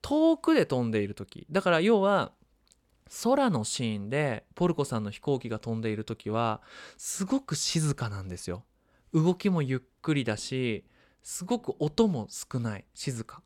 遠くで飛んでいる時だから要は空のシーンでポルコさんの飛行機が飛んでいる時はすごく静かなんですよ動きもゆっくりだしすごく音も少ない静か